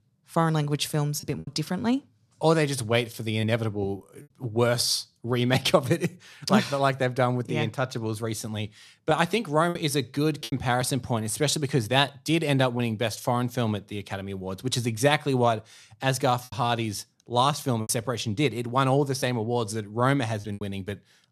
foreign language films a bit more differently. Or they just wait for the inevitable worse remake of it, like like they've done with the Untouchables yeah. recently. But I think Roma is a good comparison point, especially because that did end up winning Best Foreign Film at the Academy Awards, which is exactly what Asghar Fahadi's last film, A Separation, did. It won all the same awards that Roma has been winning, but